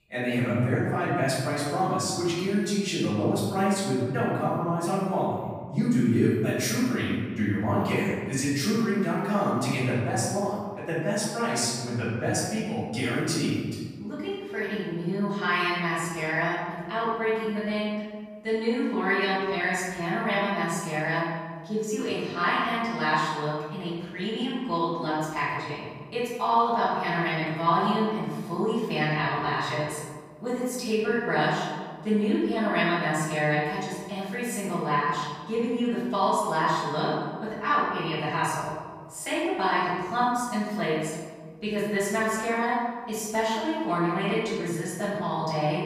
and they have a verified best price promise, which guarantees you the lowest price with no compromise on quality. You do you. Let TrueGreen do your lawn care. Visit truegreen.com to get the best lawn at the best price with the best people guaranteed. Looking for a new high end mascara without breaking the bank? The new L'Oreal Paris Panorama Mascara gives you a high end lash look in a premium gold luxe packaging. It's all about panoramic volume and fully fanned out lashes. With its tapered brush, the new Panorama Mascara catches every single lash. Giving you the false lash look without any of the hassle. Say goodbye to clumps and flakes because this mascara is specially formulated to resist them all day